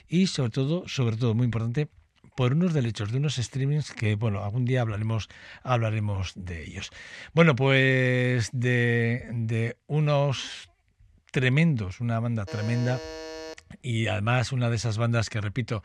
y sobre todo, sobre todo, muy importante, por unos derechos de unos streamings que, bueno, algún día hablaremos, hablaremos de ellos. Bueno, pues de, de unos tremendos, una banda tremenda. Y además, una de esas bandas que repito